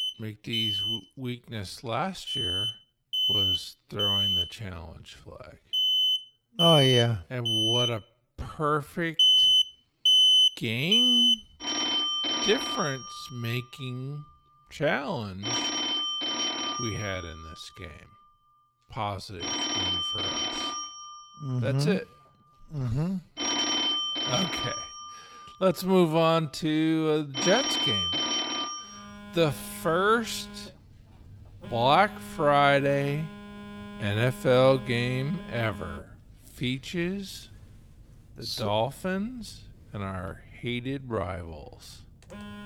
McDee's weakness last year was throwing the challenge flag. Oh yeah. And what a perfect game difference-making challenge we had in this game. Positive win for us. Mm-hmm. That's it. Mm-hmm. Okay, let's move on to uh, the Jets game. The first Black Friday NFL game ever features the S- Dolphins and our hated rivals,